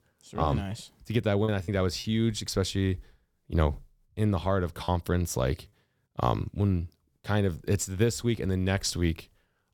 Really um, nice to get that win. I think that was huge, especially you know, in the heart of conference. Like, um, when kind of it's this week and then next week,